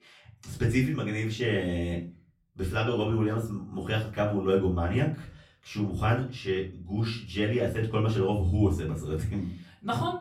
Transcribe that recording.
ספציפית מגניב שבפלאבר רובין ווליאמס מוכיח את כמה הוא לא אגומניאק, כשהוא מוכן שגוש ג'לי יעשה את כל מה שלרוב הוא עושה בסרטים. נכון,